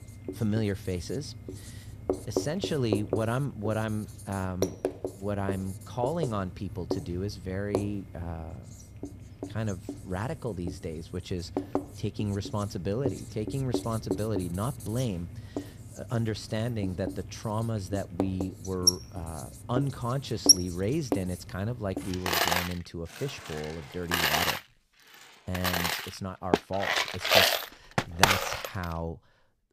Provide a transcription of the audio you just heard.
uh, familiar faces essentially what i'm what i'm um, what i'm calling on people to do is very uh, kind of radical these days which is Taking responsibility, taking responsibility, not blame, understanding that the traumas that we were uh, unconsciously raised in, it's kind of like we were born into a fishbowl of dirty water. And it's not our fault. It's just that's how